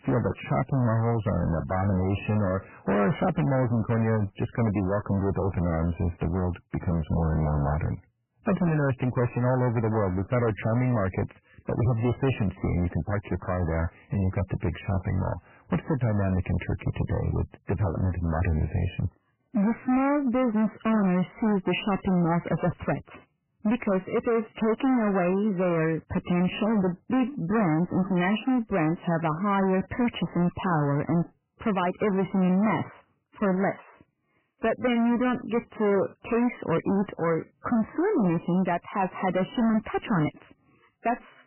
feel that shopping malls are an abomination? Or, or are shopping malls in Konya just going to be welcomed with open arms as the world becomes more and more modern? That's an interesting question all over the world. We've got our charming markets, but we have the efficiency, and you can park your car there, and you've got the big shopping mall. What's the dynamic in Turkey today with development and modernization? The small business owner sees the shopping malls as a threat because it is taking away their potential. The big brands, international brands, have a higher purchasing power and provide everything in mass for less. But then you don't get to taste or eat or consume anything that has had a human touch on it. That's